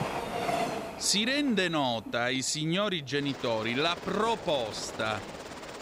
Si rende nota ai signori genitori la proposta